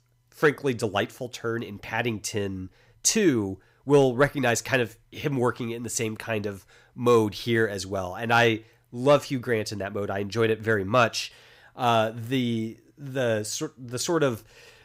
frankly delightful turn in Paddington Two will recognize kind of him working in the same kind of mode here as well. And I love Hugh Grant in that mode. I enjoyed it very much. Uh, the the the sort of